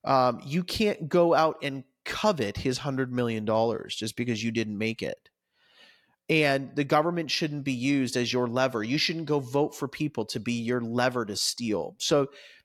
Um, you can't go out and covet his $100 million just because you didn't make it and the government shouldn't be used as your lever you shouldn't go vote for people to be your lever to steal so,